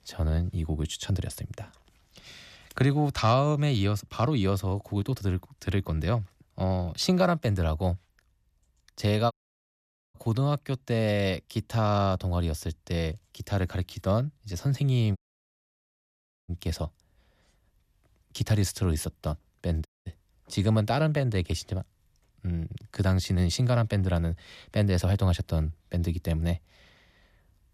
저는 이 곡을 추천드렸습니다 그리고 다음에 이어서 바로 이어서 곡을 또 들을, 들을 건데요 어~ 신가람 밴드라고 제가 고등학교 때 기타 동아리였을 때 기타를 가르치던 이제 선생님께서 기타리스트로 있었던 밴드. 지금은 다른 밴드에 계시지만, 음그 당시는 신가람 밴드라는 밴드에서 활동하셨던 밴드이기 때문에